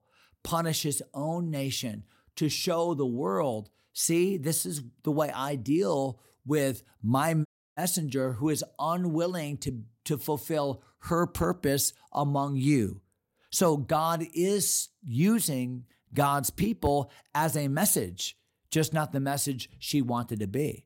punish His own nation to show the world see, this is the way I deal with my messenger who is unwilling to, to fulfill her purpose among you. So God is using God's people as a message, just not the message she wanted to be